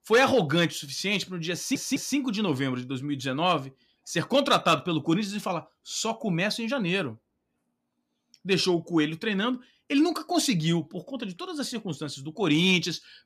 foi arrogante o suficiente para no dia 5 de novembro de 2019 ser contratado pelo Corinthians e falar só começa em janeiro. Deixou o Coelho treinando. Ele nunca conseguiu, por conta de todas as circunstâncias do Corinthians,